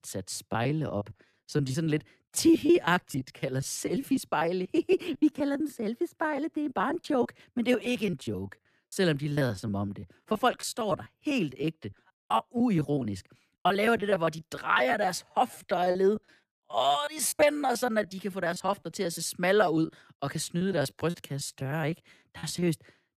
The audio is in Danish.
sat spejle op, som de sådan lidt tihi kalder kalder selfiespejle. Vi kalder dem selfiespejle, det er bare en joke, men det er jo ikke en joke selvom de lader som om det. For folk står der helt ægte og uironisk og laver det der, hvor de drejer deres hofter af led. Og de spænder sådan, at de kan få deres hofter til at se smallere ud og kan snyde deres brystkasse større, ikke? Der er seriøst,